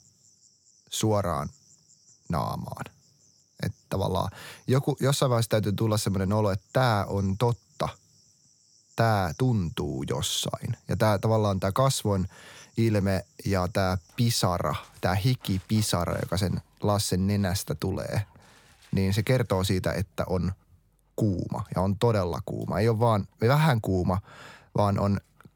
suoraan naamaan. Että tavallaan joku, jossain vaiheessa täytyy tulla semmoinen olo, että tämä on totta. Tämä tuntuu jossain. Ja tämä tavallaan tämä kasvon ilme ja tämä pisara, tämä hikipisara, joka sen lasen nenästä tulee, niin se kertoo siitä, että on kuuma ja on todella kuuma. Ei ole vaan ei vähän kuuma, vaan on